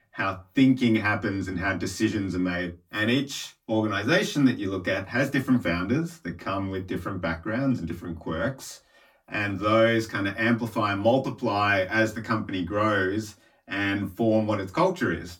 how thinking happens and how decisions are made. And each organization that you look at has different founders that come with different backgrounds and different quirks. And those kind of amplify and multiply as the company grows and form what its culture is.